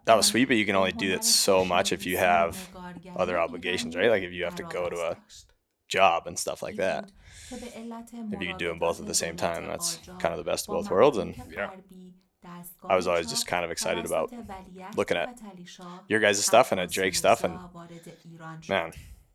that was sweet. But you can only do that so much if you have. Other obligations, right? Like if you have to go to a job and stuff like that, if you could do them both at the same time, that's kind of the best of both worlds. And yeah, I was always just kind of excited about looking at your guys' stuff and at Drake's stuff. And man,